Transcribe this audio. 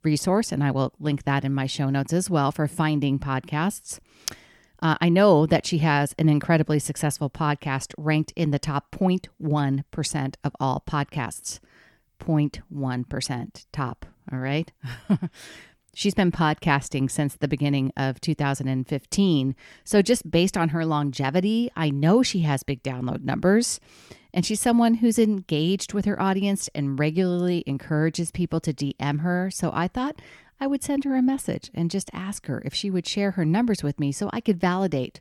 Resource, and I will link that in my show notes as well for finding podcasts. Uh, I know that she has an incredibly successful podcast ranked in the top 0.1% of all podcasts. 0.1% top, all right? She's been podcasting since the beginning of 2015. So, just based on her longevity, I know she has big download numbers and she's someone who's engaged with her audience and regularly encourages people to dm her so i thought i would send her a message and just ask her if she would share her numbers with me so i could validate